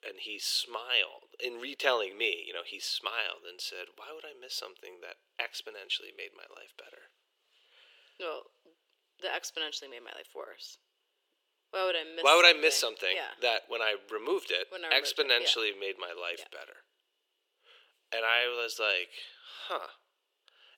and he smiled in retelling me. You know, he smiled and said, "Why would I miss something that exponentially made my life better?" No, well, that exponentially made my life worse. Why would I miss? Why would something? I miss something yeah. that when I removed it when I removed exponentially it. Yeah. made my life yeah. better? And I was like, "Huh."